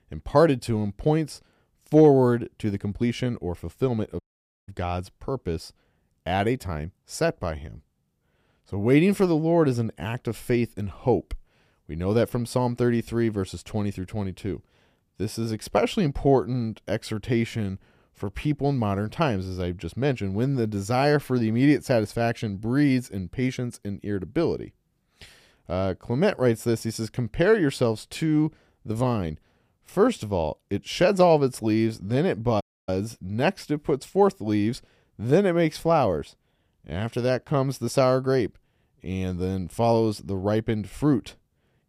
imparted to him points forward to the completion or fulfillment of God's purpose at a time set by him. So, waiting for the Lord is an act of faith and hope. We know that from Psalm 33, verses 20 through 22. This is especially important exhortation for people in modern times, as I've just mentioned, when the desire for the immediate satisfaction breeds in patience and irritability. Uh, Clement writes this. He says, Compare yourselves to the vine. First of all, it sheds all of its leaves, then it buds. Next, it puts forth leaves, then it makes flowers. After that comes the sour grape, and then follows the ripened fruit.